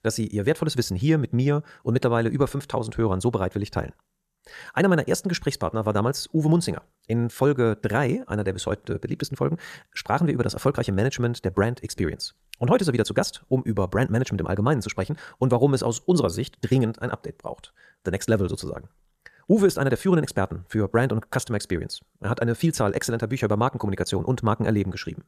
dass sie ihr wertvolles Wissen hier mit mir und mittlerweile über 5000 Hörern so bereitwillig teilen. Einer meiner ersten Gesprächspartner war damals Uwe Munzinger. In Folge 3, einer der bis heute beliebtesten Folgen, sprachen wir über das erfolgreiche Management der Brand Experience. Und heute ist er wieder zu Gast, um über Brand Management im Allgemeinen zu sprechen und warum es aus unserer Sicht dringend ein Update braucht. The Next Level sozusagen. Uwe ist einer der führenden Experten für Brand und Customer Experience. Er hat eine Vielzahl exzellenter Bücher über Markenkommunikation und Markenerleben geschrieben,